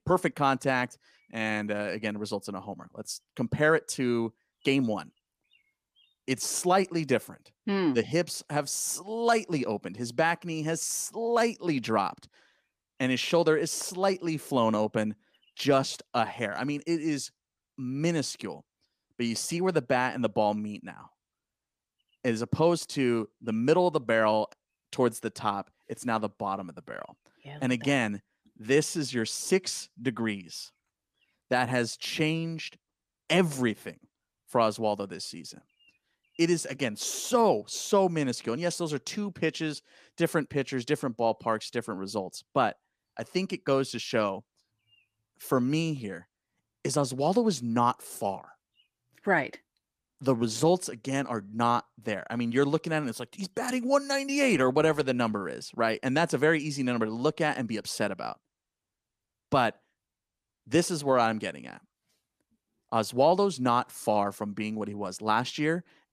perfect contact. And uh, again, results in a homer. Let's compare it to game one. It's slightly different. Hmm. The hips have slightly opened. His back knee has slightly dropped and his shoulder is slightly flown open, just a hair. I mean, it is minuscule, but you see where the bat and the ball meet now. As opposed to the middle of the barrel towards the top, it's now the bottom of the barrel. Yeah, and that. again, this is your six degrees that has changed everything for Oswaldo this season. It is again so so minuscule. And yes, those are two pitches, different pitchers, different ballparks, different results. But I think it goes to show for me here is Oswaldo is not far. Right. The results again are not there. I mean, you're looking at it and it's like he's batting 198 or whatever the number is, right? And that's a very easy number to look at and be upset about. But this is where I'm getting at. Oswaldo's not far from being what he was last year.